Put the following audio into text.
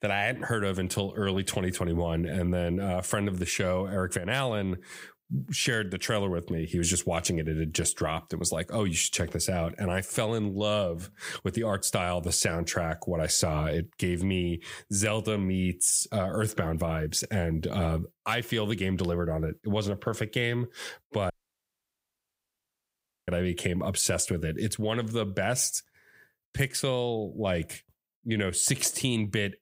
I hadn't heard of until early 2021. And then a friend of the show, Eric Van Allen, Shared the trailer with me. He was just watching it. It had just dropped. It was like, oh, you should check this out. And I fell in love with the art style, the soundtrack, what I saw. It gave me Zelda meets uh, Earthbound vibes. And uh, I feel the game delivered on it. It wasn't a perfect game, but it, I became obsessed with it. It's one of the best pixel, like, you know, 16 bit